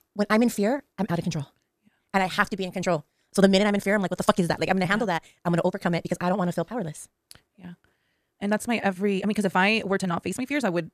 when i'm in fear i'm out of control yeah. and i have to be in control so the minute i'm in fear i'm like what the fuck is that like i'm gonna handle yeah. that i'm gonna overcome it because i don't want to feel powerless yeah and that's my every i mean because if i were to not face my fears i would